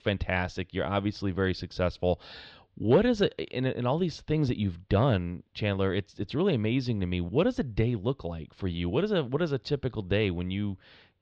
fantastic. You're obviously very successful. What is it? in all these things that you've done, Chandler, it's it's really amazing to me. What does a day look like for you? What is a what is a typical day when you